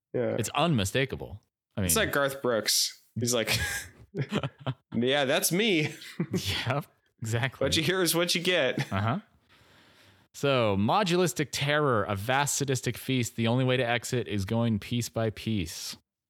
it's unmistakable i mean it's like garth brooks he's like yeah that's me yep exactly what you hear is what you get uh-huh so modulistic terror a vast sadistic feast the only way to exit is going piece by piece